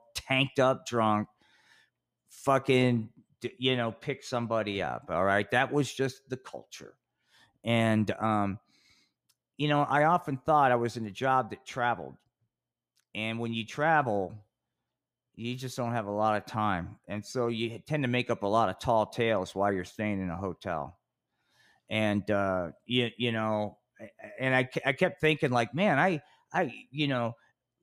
tanked up drunk, fucking, you know, pick somebody up. All right. That was just the culture. And, um, you know i often thought i was in a job that traveled and when you travel you just don't have a lot of time and so you tend to make up a lot of tall tales while you're staying in a hotel and uh you, you know and I, I kept thinking like man i i you know